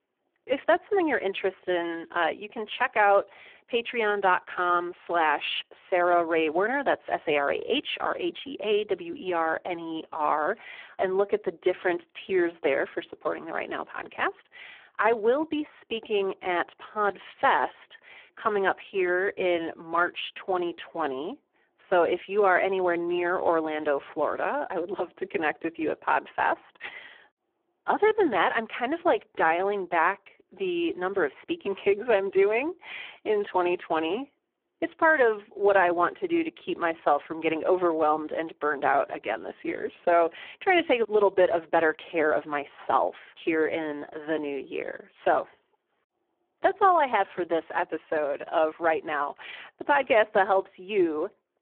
If that's something you're interested in, uh, you can check out patreon.com slash Sarah Ray Werner. That's S-A-R-A-H-R-H-E-A-W-E-R-N-E-R. And look at the different tiers there for supporting the Right Now podcast. I will be speaking at PodFest coming up here in March 2020. So, if you are anywhere near Orlando, Florida, I would love to connect with you at PodFest. Other than that, I'm kind of like dialing back the number of speaking gigs I'm doing in 2020. It's part of what I want to do to keep myself from getting overwhelmed and burned out again this year. So, I'm trying to take a little bit of better care of myself here in the new year. So, that's all I have for this episode of Right Now, the podcast that helps you.